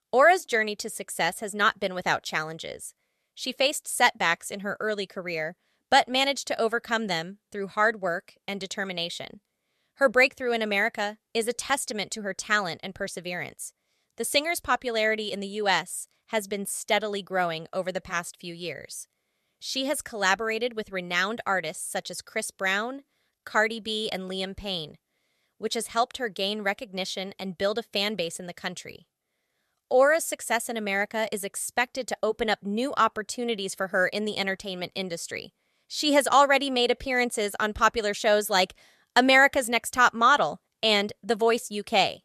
Aura's journey to success has not been without challenges She faced setbacks in her early career but managed to overcome them through hard work and determination. Her breakthrough in America is a testament to her talent and perseverance. The singer's popularity in the U.S. has been steadily growing over the past few years. She has collaborated with renowned artists such as Chris Brown, Cardi B, and Liam Payne, which has helped her gain recognition and build a fan base in the country. Aura's success in America is expected to open up new opportunities for her in the entertainment industry. She has already made appearances on popular shows like America's Next Top Model and The Voice UK.